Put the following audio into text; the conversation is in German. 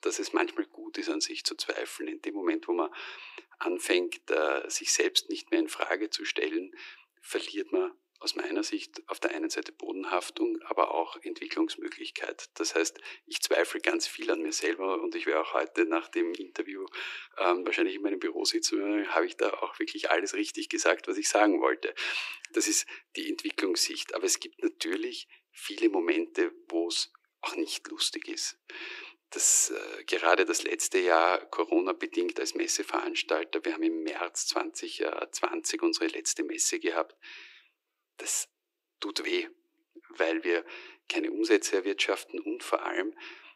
dass es manchmal gut ist, an sich zu zweifeln. In dem Moment, wo man anfängt, sich selbst nicht mehr in Frage zu stellen, verliert man aus meiner Sicht auf der einen Seite Bodenhaftung, aber auch Entwicklungsmöglichkeit. Das heißt, ich zweifle ganz viel an mir selber. Und ich wäre auch heute nach dem Interview äh, wahrscheinlich in meinem Büro sitzen, äh, habe ich da auch wirklich alles richtig gesagt, was ich sagen wollte das ist die Entwicklungssicht, aber es gibt natürlich viele Momente, wo es auch nicht lustig ist. Das äh, gerade das letzte Jahr Corona bedingt als Messeveranstalter, wir haben im März 2020 unsere letzte Messe gehabt, das tut weh, weil wir keine Umsätze erwirtschaften und vor allem